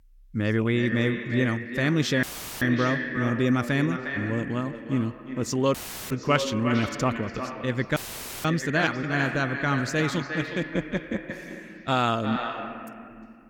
maybe we may you know family sharing bro you want to be in my family well, well you know that's a loaded question we're gonna to have to talk about this if it comes to that we might have to have a conversation um,